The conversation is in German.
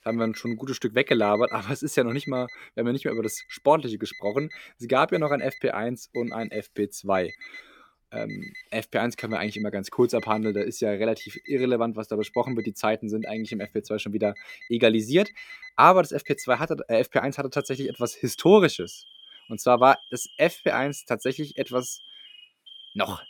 haben wir schon ein gutes Stück weggelabert, aber es ist ja noch nicht mal, wir haben ja nicht mehr über das Sportliche gesprochen. Es gab ja noch ein FP1 und ein FP2. Ähm, FP1 können wir eigentlich immer ganz kurz abhandeln, da ist ja relativ irrelevant, was da besprochen wird. Die Zeiten sind eigentlich im FP2 schon wieder egalisiert, aber das FP2 hatte, äh, FP1 hatte tatsächlich etwas Historisches. Und zwar war das FP1 tatsächlich etwas, noch